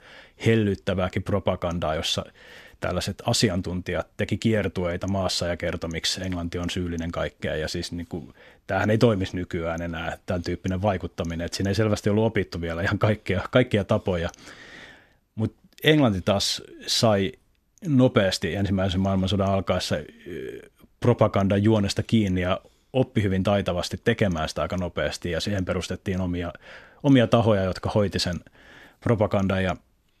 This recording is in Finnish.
hellyttävääkin propagandaa, jossa tällaiset asiantuntijat teki kiertueita maassa ja kertoi, miksi Englanti on syyllinen kaikkea. Ja siis, niin kuin, tämähän ei toimisi nykyään enää tämän tyyppinen vaikuttaminen. Et siinä ei selvästi ollut opittu vielä ihan kaikkia tapoja. Mut Englanti taas sai nopeasti ensimmäisen maailmansodan alkaessa propaganda juonesta kiinni. Ja oppi hyvin taitavasti tekemään sitä aika nopeasti, ja siihen perustettiin omia, omia tahoja, jotka hoiti sen propagandan.